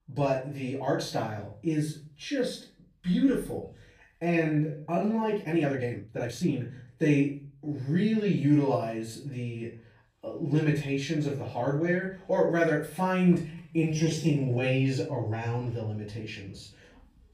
but the art style is just beautiful and unlike any other game that I've seen they really utilize the limitations of the hardware or rather find interesting ways around the limitations